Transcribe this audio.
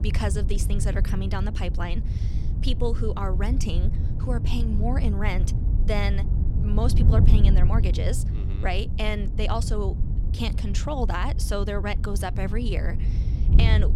because of these things that are coming down the pipeline. People who are renting who are paying more in rent than most people are paying in their mortgages, mm-hmm. right? And they also can't control that. So their rent goes up every year. And